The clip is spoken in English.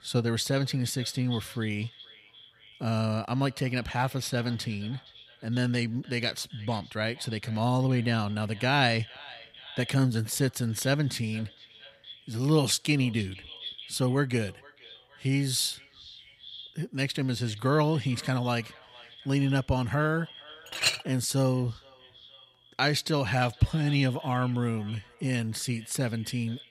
so they were 17 and 16 were free uh, i'm like taking up half of 17 and then they, they got bumped right so they come all the way down now the guy that comes and sits in 17 he's a little skinny dude so we're good he's next to him is his girl he's kind of like leaning up on her and so I still have plenty of arm room in seat 17